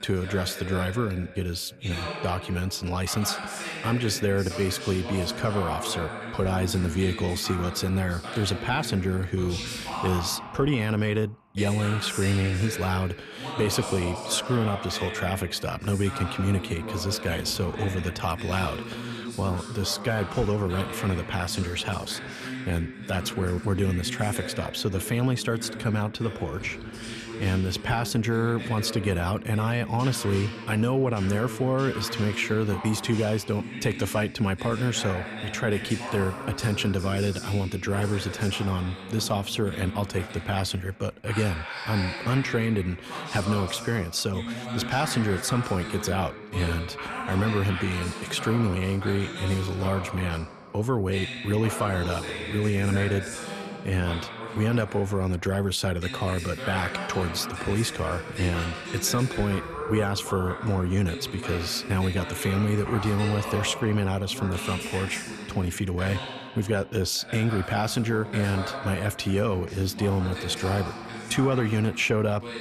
to address the driver and get his you know documents and license i'm just there to basically be his cover officer Put eyes in the vehicle, see what's in there. There's a passenger who is pretty animated, yelling, screaming. He's loud, basically screwing up this whole traffic stop. Nobody can communicate because this guy is so over the top loud. Well, this guy had pulled over right in front of the passenger's house, and that's where we're doing this traffic stop. So the family starts to come out to the porch, and this passenger wants to get out. And I honestly, I know what I'm there for is to make sure that these two guys don't take the fight to my partner. So we try to keep their attention divided i want the driver's attention on this officer and i'll take the passenger but again i'm untrained and have no experience so this passenger at some point gets out and i remember him being extremely angry and he was a large man overweight really fired up really animated and we end up over on the driver's side of the car but back towards the police car and at some point we asked for more units because now we got the family that we're dealing with they're screaming at us from the front porch 20 feet away we've got this angry passenger and my fto is dealing with this driver two other units showed up